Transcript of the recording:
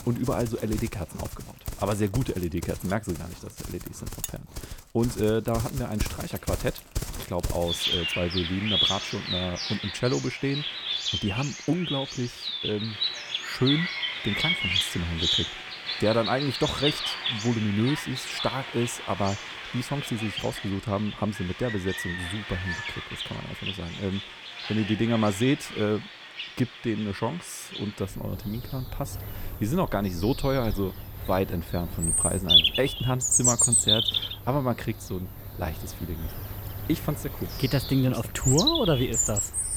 und überall so LED Kerzen aufgebaut. Aber sehr gute LED Kerzen, merkst du gar nicht, dass es LEDs sind vom Fern. Und äh, da hatten wir ein Streicherquartett, ich glaube aus äh, zwei Violinen, einer Bratsche und, einer, und einem Cello bestehen und die haben unglaublich ähm, schön den Klang von Hans Zimmer hingekriegt der dann eigentlich doch recht voluminös ist, stark ist, aber die Songs, die sie sich rausgesucht haben, haben sie mit der Besetzung super hingekriegt. Das kann man einfach nur sagen. Ähm, wenn ihr die Dinger mal seht, äh, gibt denen eine Chance und das in eurem Terminplan passt. Die sind auch gar nicht so teuer, also weit entfernt von den Preisen eines echten Hans-Zimmer-Konzerts, Aber man kriegt so ein leichtes Feeling dafür. Ich fand's sehr cool. Geht das Ding dann auf Tour oder wie ist das?